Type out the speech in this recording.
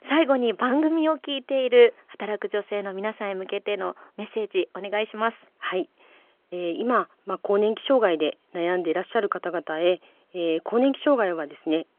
最後に番組を聞いている働く女性の皆さんへ向けてのメッセージお願いいしますはいえー、今、まあ、更年期障害で悩んでいらっしゃる方々へ、えー、更年期障害はですね